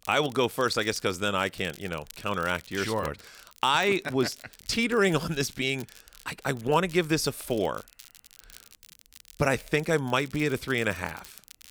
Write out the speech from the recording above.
I will go first, I guess because then I can't, you know, counteract your sure. score I was teetering on this being I, I wanna give this a four, but I think I might be at a three and a half.